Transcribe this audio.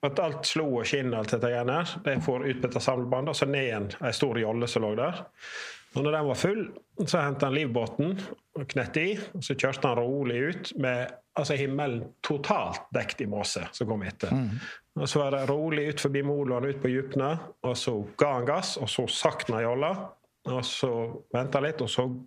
at alt slo og skinner. En får utbetalt samlebånd og så ned igjen, en stor jolle som lå der. Og Når den var full, så hentet han livbåten, knyttet i, og så kjørte han rolig ut med altså himmelen totalt dekt i måse som kom hit. Og Så var det rolig ut forbi moloen, ut på dypna, og så ga han gass, og så sakna jolla. Og så venta litt, og så